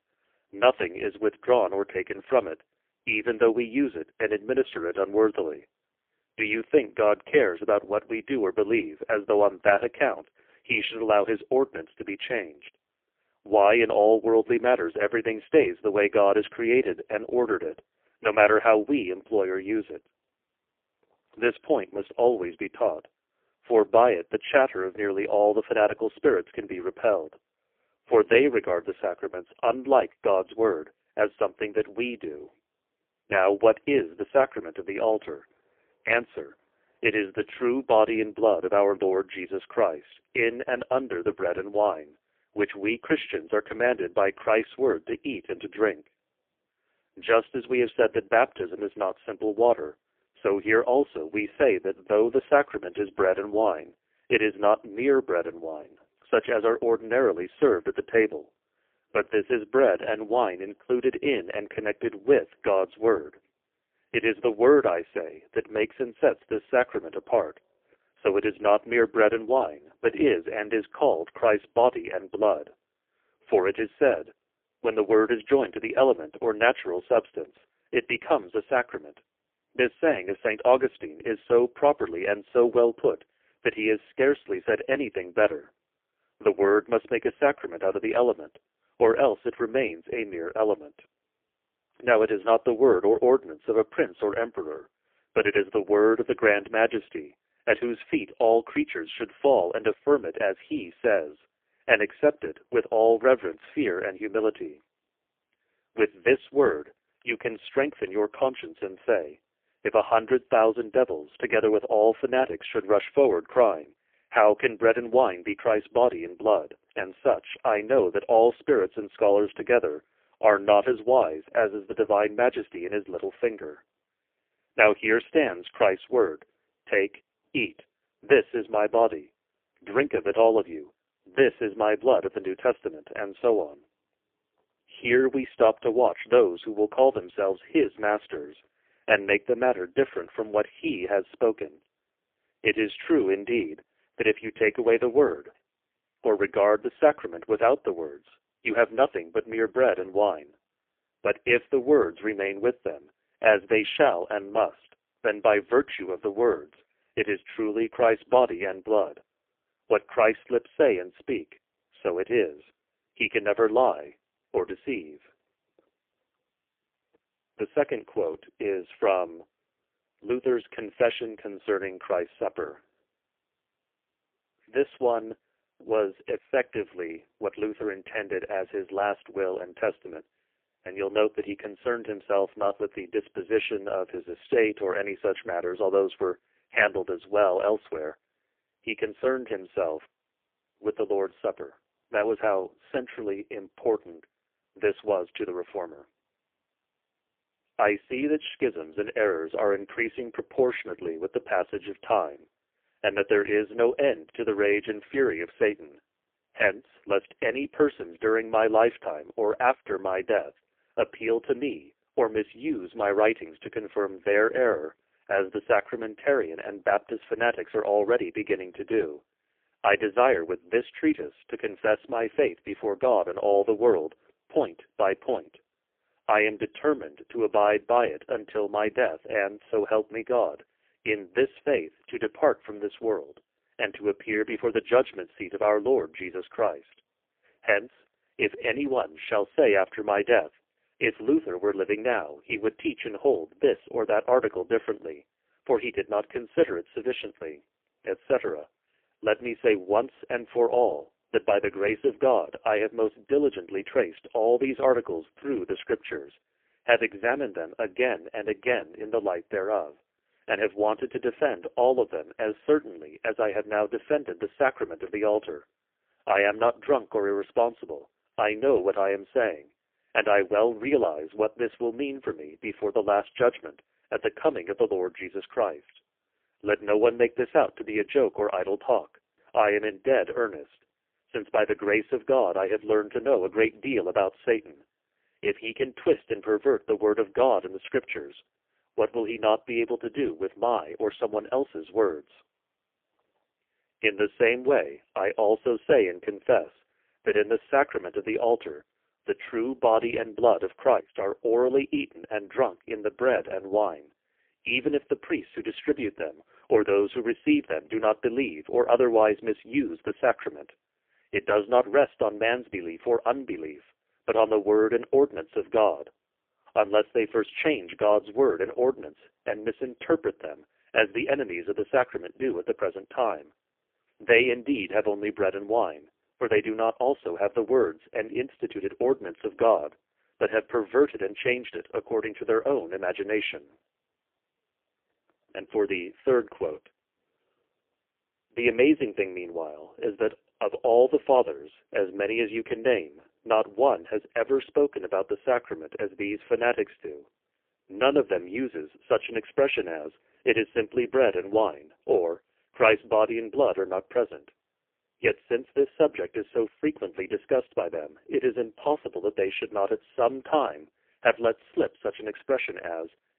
Nothing is withdrawn or taken from it, even though we use it and administer it unworthily. Do you think God cares about what we do or believe as though on that account he should allow his ordinance to be changed? Why in all worldly matters everything stays the way God has created and ordered it, no matter how we employ or use it? This point must always be taught, for by it the chatter of nearly all the fanatical spirits can be repelled. For they regard the sacraments unlike God's Word, as something that we do. Now, what is the sacrament of the altar? Answer, it is the true body and blood of our Lord Jesus Christ, in and under the bread and wine, which we Christians are commanded by Christ's Word to eat and to drink. Just as we have said that baptism is not simple water, so here also we say that though the sacrament is bread and wine, it is not mere bread and wine. Such as are ordinarily served at the table. But this is bread and wine included in and connected with God's Word. It is the Word, I say, that makes and sets this sacrament apart. So it is not mere bread and wine, but is and is called Christ's body and blood. For it is said, When the Word is joined to the element or natural substance, it becomes a sacrament. This saying of Saint Augustine is so properly and so well put that he has scarcely said anything better. The word must make a sacrament out of the element, or else it remains a mere element. Now, it is not the word or ordinance of a prince or emperor, but it is the word of the Grand Majesty, at whose feet all creatures should fall and affirm it as He says, and accept it with all reverence, fear, and humility. With this word you can strengthen your conscience and say, If a hundred thousand devils, together with all fanatics, should rush forward crying, how can bread and wine be Christ's body and blood, and such I know that all spirits and scholars together are not as wise as is the divine majesty in his little finger. Now here stands Christ's word, Take, eat, this is my body, drink of it all of you, this is my blood of the New Testament, and so on. Here we stop to watch those who will call themselves his masters, and make the matter different from what he has spoken. It is true indeed that if you take away the word or regard the sacrament without the words you have nothing but mere bread and wine but if the words remain with them as they shall and must then by virtue of the words it is truly christ's body and blood. what christ's lips say and speak so it is he can never lie or deceive the second quote is from luther's confession concerning christ's supper. This one was effectively what Luther intended as his last will and testament. And you'll note that he concerned himself not with the disposition of his estate or any such matters, although those were handled as well elsewhere. He concerned himself with the Lord's Supper. That was how centrally important this was to the Reformer. I see that schisms and errors are increasing proportionately with the passage of time and that there is no end to the rage and fury of Satan. Hence, lest any persons during my lifetime or after my death appeal to me or misuse my writings to confirm their error, as the Sacramentarian and Baptist fanatics are already beginning to do, I desire with this treatise to confess my faith before God and all the world, point by point. I am determined to abide by it until my death, and, so help me God, in this faith to depart from this world, and to appear before the judgment seat of our Lord Jesus Christ. Hence, if any one shall say after my death, If Luther were living now, he would teach and hold this or that article differently, for he did not consider it sufficiently, etc., let me say once and for all that by the grace of God I have most diligently traced all these articles through the Scriptures, have examined them again and again in the light thereof and have wanted to defend all of them as certainly as I have now defended the sacrament of the altar. I am not drunk or irresponsible; I know what I am saying, and I well realize what this will mean for me before the Last Judgment at the coming of the Lord Jesus Christ. Let no one make this out to be a joke or idle talk; I am in dead earnest, since by the grace of God I have learned to know a great deal about Satan. If he can twist and pervert the Word of God in the Scriptures, what will he not be able to do with my or someone else's words? In the same way, I also say and confess that in the sacrament of the altar, the true body and blood of Christ are orally eaten and drunk in the bread and wine, even if the priests who distribute them or those who receive them do not believe or otherwise misuse the sacrament. It does not rest on man's belief or unbelief, but on the word and ordinance of God unless they first change God's word and ordinance and misinterpret them, as the enemies of the sacrament do at the present time. They indeed have only bread and wine, for they do not also have the words and instituted ordinance of God, but have perverted and changed it according to their own imagination. And for the third quote. The amazing thing meanwhile is that of all the Fathers, as many as you can name, not one has ever spoken about the Sacrament as these fanatics do. None of them uses such an expression as, It is simply bread and wine, or, Christ's body and blood are not present. Yet since this subject is so frequently discussed by them, it is impossible that they should not at some time have let slip such an expression as,